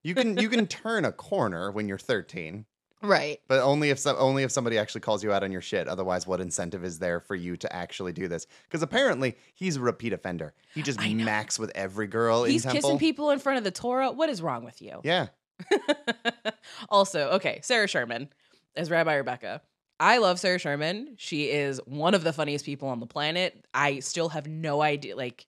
you can you can turn a corner when you're 13 right but only if some, only if somebody actually calls you out on your shit otherwise what incentive is there for you to actually do this Because apparently he's a repeat offender he just max with every girl he's in temple. kissing people in front of the Torah. what is wrong with you Yeah Also okay Sarah Sherman as Rabbi Rebecca i love sarah sherman she is one of the funniest people on the planet i still have no idea like